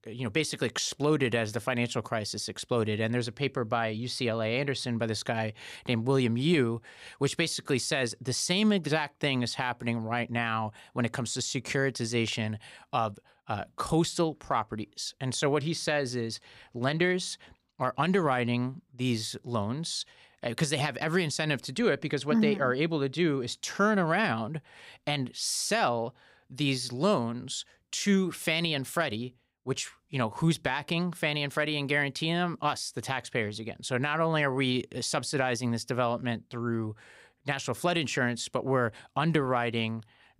you know basically exploded as the financial crisis exploded. And there's a paper by UCLA Anderson by this guy named William Yu, which basically says the same exact thing is happening right now when it comes to securitization of uh, coastal properties. And so what he says is lenders. Are underwriting these loans uh, because they have every incentive to do it. Because what Mm -hmm. they are able to do is turn around and sell these loans to Fannie and Freddie, which, you know, who's backing Fannie and Freddie and guaranteeing them? Us, the taxpayers, again. So not only are we subsidizing this development through national flood insurance, but we're underwriting.